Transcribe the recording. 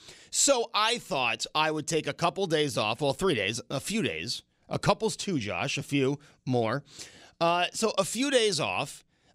So, I thought I would take a couple days off. Well, three days, a few days, a couple's two, Josh, a few more. Uh, So, a few days off